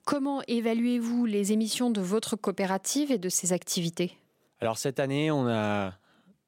comment évaluez-vous les émissions de votre coopérative et de ses activités Alors cette année, on a